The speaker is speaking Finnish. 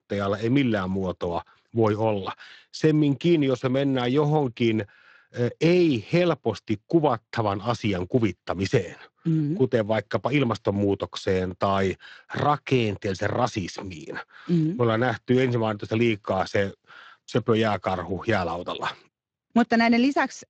ei millään muotoa voi olla. Semminkin, jos se me mennään johonkin eh, ei helposti kuvattavan asian kuvittamiseen, mm-hmm. kuten vaikkapa ilmastonmuutokseen tai rakenteellisen rasismiin. Mm-hmm. Me ollaan nähty ensimmäistä liikaa se söpö jääkarhu jäälautalla. Mutta näiden lisäksi